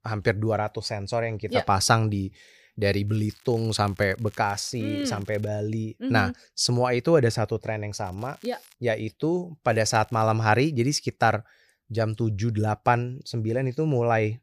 hampir 200 sensor yang kita yeah. pasang di dari Belitung sampai Bekasi hmm. sampai Bali. Uh-huh. Nah, semua itu ada satu tren yang sama yeah. yaitu pada saat malam hari jadi sekitar jam 7 8 9 itu mulai.